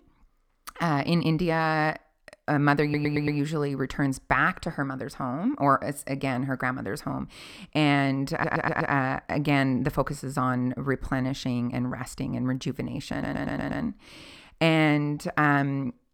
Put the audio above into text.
Uh, in India, a mother usually returns back to her mother's home, or again, her grandmother's home. And uh, again, the focus is on replenishing and resting and rejuvenation. And um,